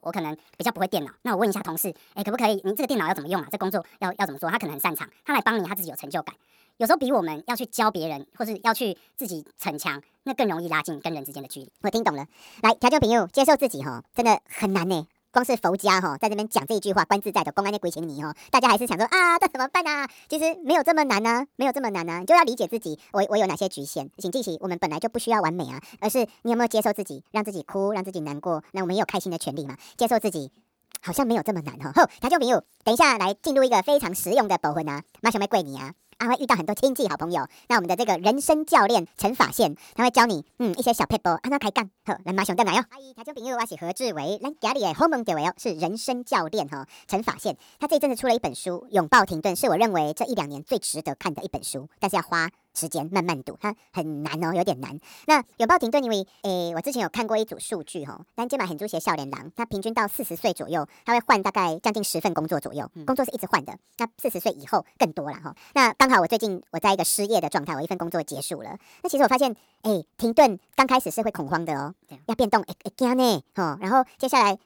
我可能。比较不会电脑，那我问一下同事、欸，可不可以？你这个电脑要怎么用啊？这工作要要怎么做？他可能很擅长，他来帮你，他自己有成就感。有时候比我们要去教别人，或是要去自己逞强，那更容易拉近跟人之间的距离。我听懂了，来，条件朋友接受自己、哦，哈，真的很难呢。光是佛家哈，在这边讲这一句话，观自在的公安的鬼情。你哦，大家还是想说啊，这怎么办啊？其实没有这么难啊，没有这么难啊。你就要理解自己，我我有哪些局限，请记起，我们本来就不需要完美啊，而是你有没有接受自己，让自己哭，让自己难过，那我们也有开心的权利嘛，接受自己，好像没有这么难哈。后台中朋友，等一下来进入一个非常实用的保魂啊。马上来跪你啊！阿、啊、会遇到很多亲戚、好朋友。那我们的这个人生教练陈法宪，他会教你嗯一些小撇步，安、啊、怎开杠？好，来马上进来哟、哦。阿、啊、姨，台中朋友阿是何志伟，来家里的好梦地位哦是人生教练哈陈法宪，他这一阵子出了一本书《永抱停顿》，是我认为这一两年最值得看的一本书，但是要花。时间慢慢读，它很难哦，有点难。那有报停顿，因为诶、欸，我之前有看过一组数据哈，单肩膀很猪鞋笑脸狼，他平均到四十岁左右，他会换大概将近十份工作左右，工作是一直换的。嗯、那四十岁以后更多了哈。那刚好我最近我在一个失业的状态，我一份工作结束了，那其实我发现，哎、欸，停顿刚开始是会恐慌的哦。嗯要变动，会会惊呢，吼、哦。然后接下来